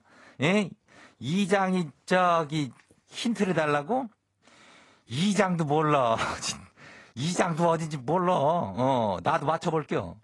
예? 이장이 저기 힌트를 달라고? 이장도 몰라. 이 장도 어딘지 몰라. 어, 나도 맞춰볼게요.